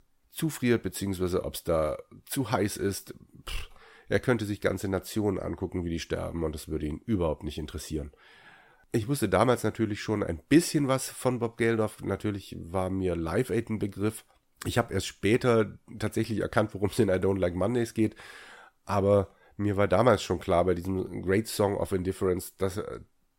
zufriert, beziehungsweise ob es da zu heiß ist. Pff, er könnte sich ganze Nationen angucken, wie die sterben, und das würde ihn überhaupt nicht interessieren. Ich wusste damals natürlich schon ein bisschen was von Bob Geldof. Natürlich war mir Live-Aid ein Begriff. Ich habe erst später tatsächlich erkannt, worum es in I Don't Like Mondays geht. Aber mir war damals schon klar bei diesem Great Song of Indifference, dass...